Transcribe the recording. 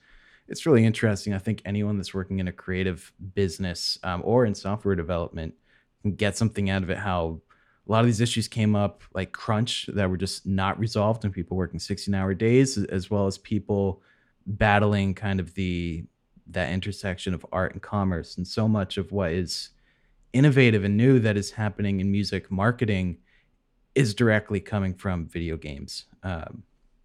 it's really interesting i think anyone that's working in a creative business um, or in software development can get something out of it how a lot of these issues came up like crunch that were just not resolved and people working sixteen hour days as well as people battling kind of the that intersection of art and commerce. And so much of what is innovative and new that is happening in music marketing is directly coming from video games. Um,